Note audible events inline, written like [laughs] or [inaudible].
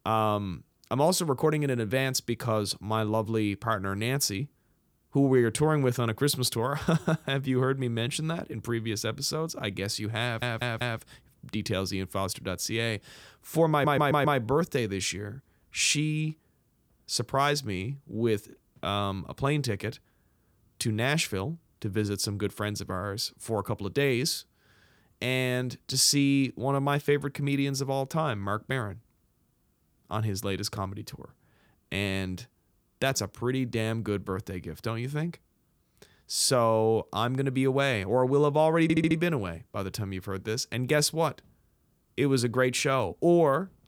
Um I'm also recording it in advance because my lovely partner Nancy who we are touring with on a Christmas tour. [laughs] have you heard me mention that in previous episodes? I guess you have. Details ianfoster.ca. For my birthday this year, she surprised me with um, a plane ticket to Nashville to visit some good friends of ours for a couple of days and to see one of my favorite comedians of all time, Mark Barron, on his latest comedy tour. And that's a pretty damn good birthday gift, don't you think? So, I'm going to be away or will have already been away by the time you've heard this. And guess what? It was a great show. Or